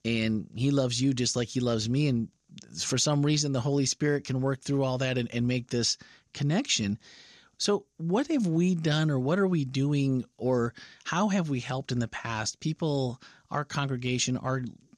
and he loves you just like he loves me and for some reason the Holy Spirit can work through all that and, and make this connection. So, what have we done, or what are we doing, or how have we helped in the past? People, our congregation, our